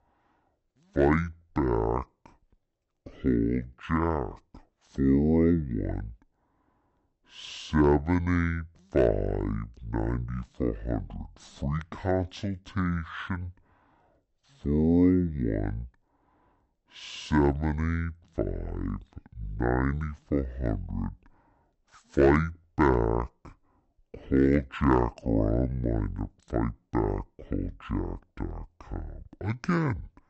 Fight back, call Jack, 401. 401- 785 9400. Free consultation 401 785 9400. Fight back, call Jack or online at fightbackcalljack.com. Again,